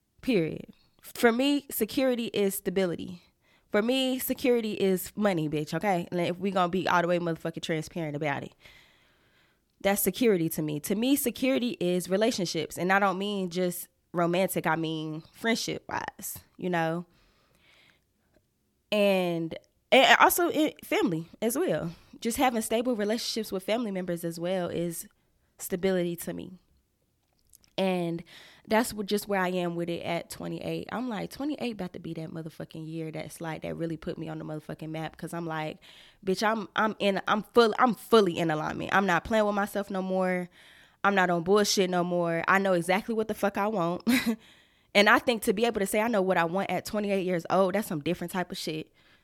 Period. For me, security is stability. For me, security is money, bitch, okay? And if like, we're gonna be all the way motherfucking transparent about it, that's security to me. To me, security is relationships. And I don't mean just romantic, I mean friendship wise, you know? And, and also it, family as well. Just having stable relationships with family members as well is stability to me. And that's just where I am with it at 28. I'm like 28 about to be that motherfucking year that's like that really put me on the motherfucking map because I'm like, bitch, I'm I'm in I'm full I'm fully in alignment. I'm not playing with myself no more. I'm not on bullshit no more. I know exactly what the fuck I want. And I think to be able to say I know what I want at 28 years old that's some different type of shit.